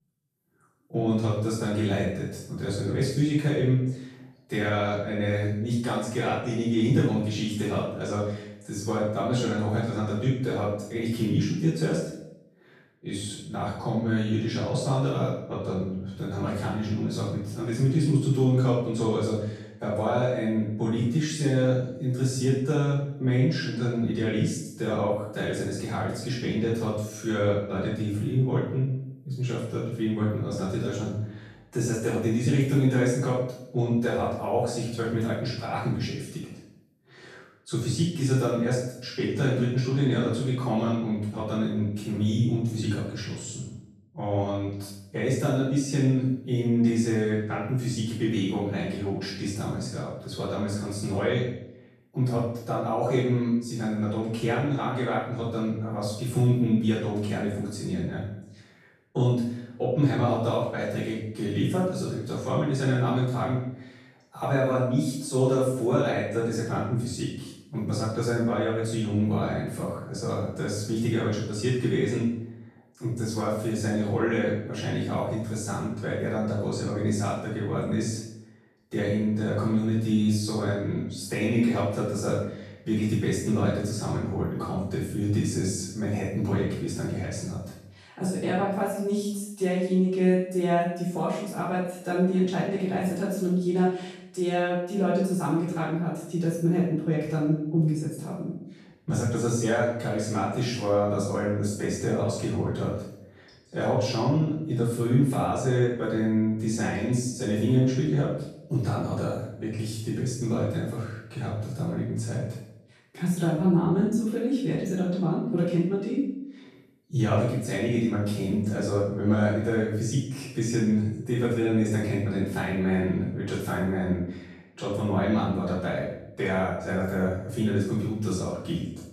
und hat das dann geleitet. Und er ist ein US-Physiker eben, der eine nicht ganz geradlinige Hintergrundgeschichte hat. Also, das war damals schon ein hochinteressanter Typ, der hat eigentlich Chemie studiert zuerst. Ist Nachkomme jüdischer Auswanderer, hat dann den amerikanischen Unis auch mit Antisemitismus zu tun gehabt und so. Also er war ein politisch sehr interessierter Mensch und ein Idealist, der auch Teile seines Gehalts gespendet hat für Leute, die fliehen wollten, Wissenschaftler, die fliehen wollten aus Nazi-Deutschland. Das heißt, er hat in diese Richtung Interessen gehabt und er hat auch sich zum Beispiel mit alten Sprachen beschäftigt. Zu so Physik ist er dann erst später im dritten Studienjahr dazu gekommen und hat dann in Chemie und Physik abgeschlossen. Und er ist dann ein bisschen in diese Quantenphysik-Bewegung reingerutscht, die es damals gab. Das war damals ganz neu und hat dann auch eben sich an den Atomkern rangewagt und hat dann herausgefunden, wie Atomkerne funktionieren. Ja. Und Oppenheimer hat da auch Beiträge geliefert. Also da gibt es auch Formeln, die seinen Namen tragen. Aber er war nicht so der Vorreiter dieser Quantenphysik. Und man sagt, dass er ein paar Jahre zu jung war einfach. Also das ist wichtige Arbeit schon passiert gewesen. Und das war für seine Rolle wahrscheinlich auch interessant, weil er dann der große Organisator geworden ist, der in der Community so ein Standing gehabt hat, dass er wirklich die besten Leute zusammenholen konnte für dieses Manhattan-Projekt, wie es dann geheißen hat. Also, er war quasi nicht derjenige, der die Forschungsarbeit dann die entscheidende geleistet hat, sondern jener, der die Leute zusammengetragen hat, die das Manhattan-Projekt dann umgesetzt haben. Man sagt, dass er sehr charismatisch war und aus allen das Beste herausgeholt hat. Er hat schon in der frühen Phase bei den Designs seine Finger im Spiel gehabt. Und dann hat er wirklich die besten Leute einfach gehabt aus der damaligen Zeit. Hast du da ein paar Namen zufällig, wer diese Leute waren oder kennt man die? Ja, da gibt es einige, die man kennt. Also wenn man in der Physik bisschen tiefer drinnen ist, dann kennt man den Feynman, Richard Feynman. John von Neumann war dabei, der einer der Erfinder des Computers auch gilt.